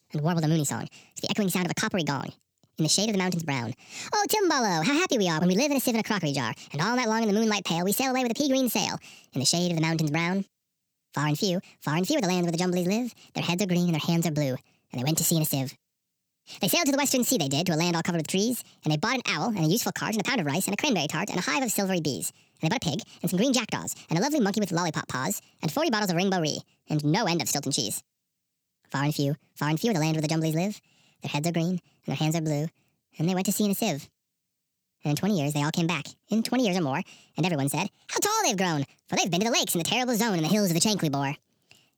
and warbled a moony song to the echoing sound of a coppery gong in the shade of the mountains brown. Oh, Timbalo, how happy we are when we live in a sieve in a crockery jar, and all night long in the moonlight pale we sail away with a pea green sail in the shade of the mountains brown. Far and few, far and few are the lands where the jumblies live. Their heads are green and their hands are blue, and they went to sea in a sieve. They sailed to the western sea, they did, to a land all covered with trees, and they bought an owl and a useful cart and a pound of rice and a cranberry tart and a hive of silvery bees. And they bought a pig and some green jackdaws and a lovely monkey with lollipop paws and forty bottles of ringbow ree and no end of Stilton cheese. Far and few, far and few are the lands where the jumblies live. Their heads are green, and their hands are blue, and they went to sea in a sieve. And in twenty years they all came back, in twenty years or more, and everyone said, How tall they've grown! For they've been to the lakes in the terrible zone in the hills of the Chankly Boar.